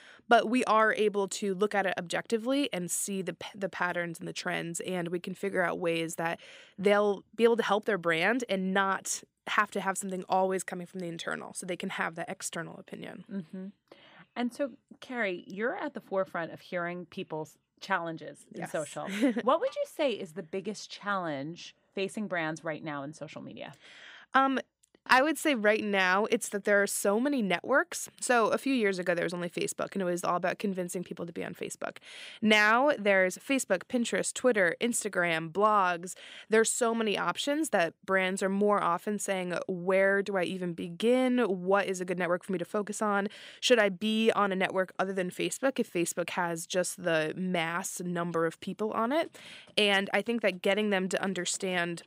But we are able to look at it objectively and see the, p- the patterns and the trends and we can Figure out ways that they'll be able to help their brand and not have to have something always coming from the internal so they can have the external opinion. Mm-hmm. And so, Carrie, you're at the forefront of hearing people's challenges in yes. social. what would you say is the biggest challenge facing brands right now in social media? Um, I would say right now it's that there are so many networks. So a few years ago there was only Facebook and it was all about convincing people to be on Facebook. Now there's Facebook, Pinterest, Twitter, Instagram, blogs. There's so many options that brands are more often saying, "Where do I even begin? What is a good network for me to focus on? Should I be on a network other than Facebook if Facebook has just the mass number of people on it?" And I think that getting them to understand